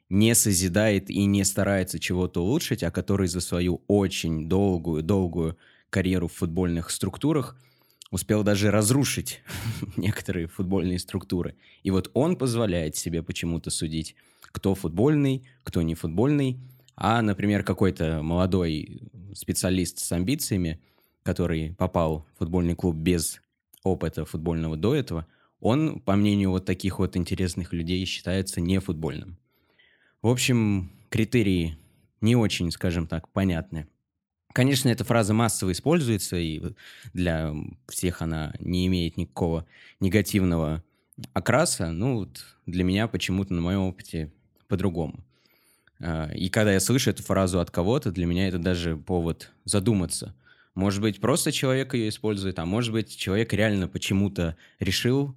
не созидает и не старается чего-то улучшить, а который за свою очень долгую-долгую карьеру в футбольных структурах, успел даже разрушить некоторые футбольные структуры. И вот он позволяет себе почему-то судить, кто футбольный, кто не футбольный. А, например, какой-то молодой специалист с амбициями, который попал в футбольный клуб без опыта футбольного до этого, он, по мнению вот таких вот интересных людей, считается не футбольным. В общем, критерии не очень, скажем так, понятны. Конечно, эта фраза массово используется, и для всех она не имеет никакого негативного окраса. Ну, вот для меня почему-то на моем опыте по-другому. И когда я слышу эту фразу от кого-то, для меня это даже повод задуматься. Может быть, просто человек ее использует, а может быть, человек реально почему-то решил